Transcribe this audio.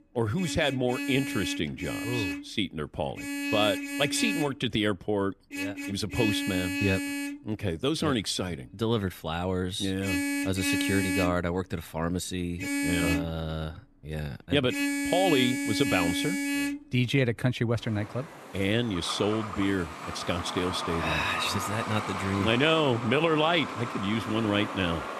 Or who's had more interesting jobs, Seaton or Paulie? But like Seaton worked at the airport. Yeah. He was a postman. Yep. Okay. Those yeah. aren't exciting. Delivered flowers. Yeah. I was a security guard. I worked at a pharmacy. Yeah. Uh, yeah. Yeah, I'm... but Paulie was a bouncer. Yeah. DJ at a country western nightclub and you sold beer at scottsdale stadium gosh is that not the dream i know miller light i could use one right now